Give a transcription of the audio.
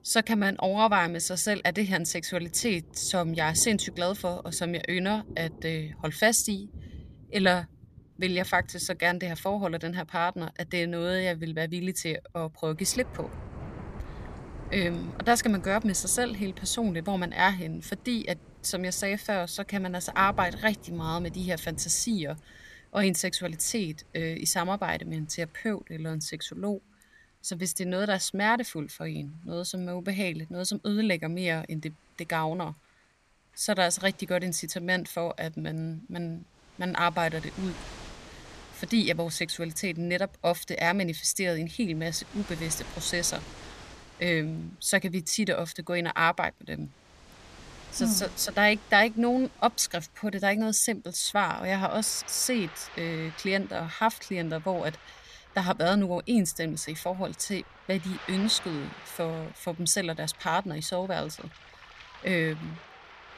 så kan man overveje med sig selv, er det her en seksualitet, som jeg er sindssygt glad for, og som jeg ønder at øh, holde fast i, eller vil jeg faktisk så gerne det her forhold og den her partner, at det er noget, jeg vil være villig til at prøve at give slip på? Øhm, og der skal man gøre med sig selv helt personligt, hvor man er henne. Fordi, at, som jeg sagde før, så kan man altså arbejde rigtig meget med de her fantasier og en seksualitet øh, i samarbejde med en terapeut eller en seksolog. Så hvis det er noget, der er smertefuldt for en, noget som er ubehageligt, noget som ødelægger mere end det, det gavner, så er der altså rigtig godt incitament for, at man, man, man arbejder det ud. Fordi at vores seksualitet netop ofte er manifesteret i en hel masse ubevidste processer. Øhm, så kan vi tit og ofte gå ind og arbejde med dem. Så, ja. så, så der, er ikke, der er ikke nogen opskrift på det, der er ikke noget simpelt svar, og jeg har også set øh, klienter og haft klienter, hvor at der har været nogle enstemmelse i forhold til, hvad de ønskede for, for dem selv og deres partner i soveværelset. Øhm,